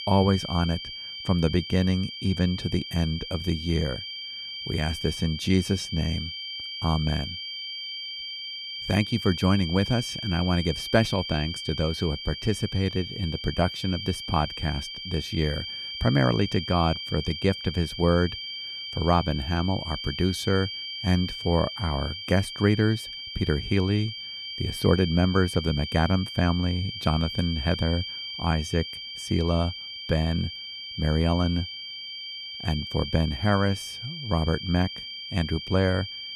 always on it from the beginning even to the end of the year we ask this in jesus name amen. thank you for joining with us and i want to give special thanks to those who have participated in the production of this podcast this year primarily to god for the gift of his word for robin hamill our producer and for our guest readers peter healy. The assorted members of the McAdam family Jonathan, Heather, Isaac, Selah, Ben, Mary Ellen, and for Ben Harris, Robert Meck, Andrew Blair,